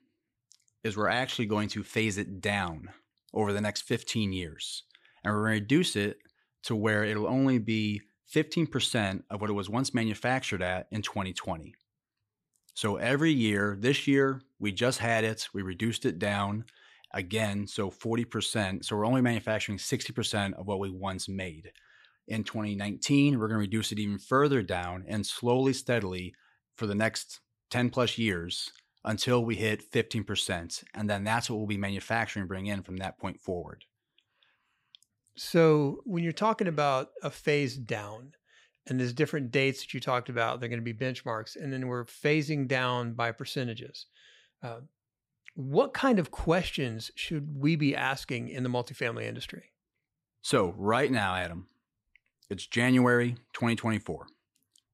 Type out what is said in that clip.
is we're actually going to phase it down over the next 15 years and we're going to reduce it to where it'll only be 15% of what it was once manufactured at in 2020. So every year, this year we just had it, we reduced it down again, so 40%, so we're only manufacturing 60% of what we once made. In 2019, we're going to reduce it even further down and slowly steadily for the next 10 plus years until we hit 15% and then that's what we'll be manufacturing bring in from that point forward. So, when you're talking about a phase down, and there's different dates that you talked about, they're going to be benchmarks, and then we're phasing down by percentages. Uh, what kind of questions should we be asking in the multifamily industry? So, right now, Adam, it's January